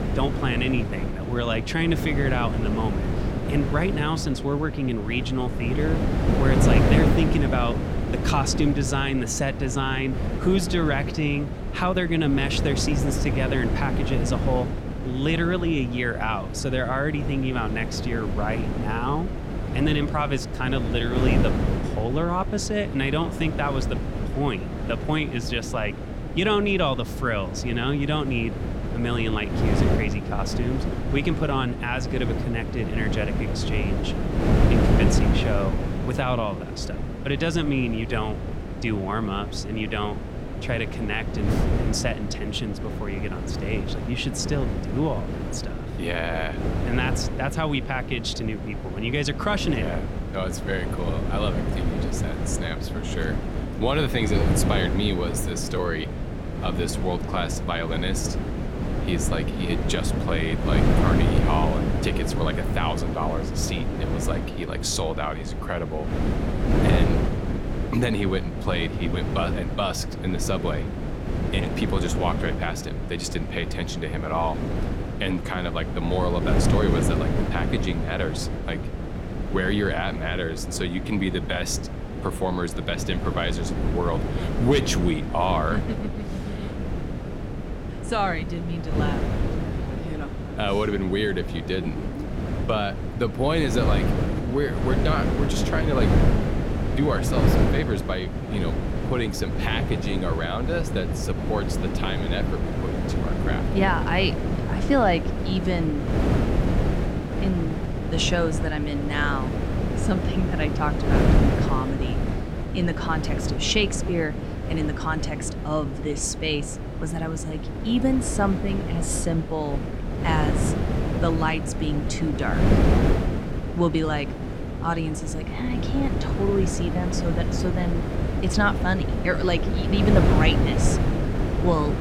don't plan anything that we're like trying to figure it out in the moment. And right now, since we're working in regional theater, where it's like they're thinking about the costume design, the set design, who's directing, how they're going to mesh their seasons together and package it as a whole, literally a year out. So they're already thinking about next year right now. And then improv is kind of literally the polar opposite. And I don't think that was the point. The point is just like. You don't need all the frills, you know? You don't need a million light cues and crazy costumes. We can put on as good of a connected, energetic exchange and convincing show without all of that stuff. But it doesn't mean you don't do warm-ups and you don't try to connect and, f- and set intentions before you get on stage. Like you should still do all that stuff. Yeah. And that's that's how we package to new people. And you guys are crushing it. Yeah. No, it's very cool. I love everything you just said. Snaps for sure. One of the things that inspired me was this story of this world-class violinist. He's like he had just played like Carnegie Hall and tickets were like $1000 a seat and it was like he like sold out, and he's incredible. And then he went and played, he went bu- and busked in the subway and people just walked right past him. They just didn't pay attention to him at all. And kind of like the moral of that story was that like the packaging matters, like where you're at matters and so you can be the best performers the best improvisers in the world which we are sorry didn't mean to laugh i was gonna you know it uh, uh, would have been weird if you didn't but the point is that like we're we're not we're just trying to like do ourselves some favors by you know putting some packaging around us that supports the time and effort we put into our craft yeah i i feel like even in the shows that i'm in now Something that I talked about doing comedy in the context of Shakespeare and in the context of this space was that I was like, even something as simple as the lights being too dark will be like audiences like, I can't totally see them so that so then it's not funny. or like e- even the brightness will